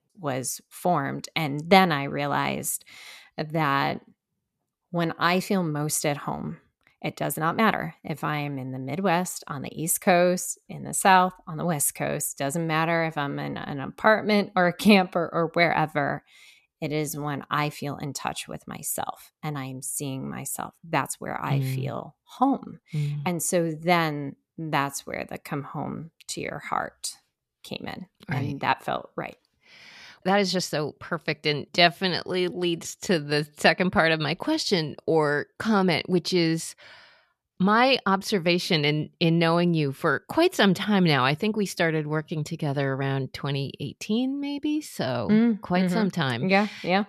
was formed. And then I realized that when I feel most at home, it does not matter if I am in the Midwest, on the East Coast, in the South, on the West Coast. Doesn't matter if I'm in an apartment or a camper or wherever. It is when I feel in touch with myself and I am seeing myself. That's where I mm. feel home. Mm. And so then that's where the come home to your heart came in. Right. And that felt right. That is just so perfect and definitely leads to the second part of my question or comment, which is, my observation in in knowing you for quite some time now. I think we started working together around 2018, maybe so. Mm, quite mm-hmm. some time, yeah, yeah.